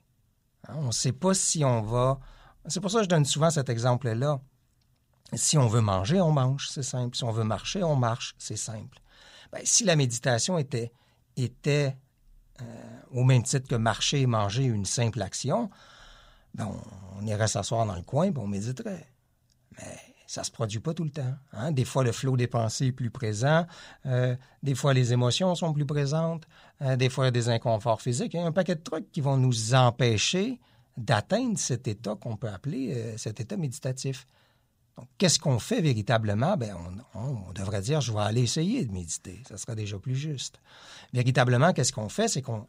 On ne sait pas si on va. C'est pour ça que je donne souvent cet exemple-là. Si on veut manger, on mange, c'est simple. Si on veut marcher, on marche, c'est simple. Ben, si la méditation était était euh, au même titre que marcher et manger, une simple action. Bien, on, on irait s'asseoir dans le coin et on méditerait. Mais ça se produit pas tout le temps. Hein? Des fois, le flot des pensées est plus présent, euh, des fois les émotions sont plus présentes, euh, des fois il y a des inconforts physiques, hein? un paquet de trucs qui vont nous empêcher d'atteindre cet état qu'on peut appeler euh, cet état méditatif. Donc, Qu'est-ce qu'on fait véritablement? Bien, on, on, on devrait dire, je vais aller essayer de méditer, ça sera déjà plus juste. Véritablement, qu'est-ce qu'on fait? C'est qu'on